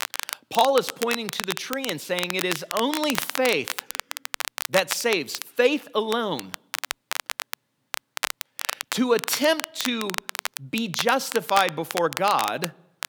Paul is pointing to the tree and saying, It is only faith that saves, faith alone. To attempt to be justified before God